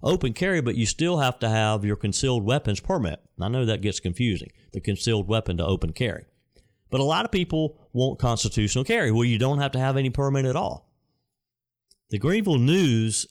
open carry, but you still have to have your concealed weapons permit. And i know that gets confusing. the concealed weapon to open carry. But a lot of people want constitutional carry where well, you don't have to have any permit at all. The Greenville News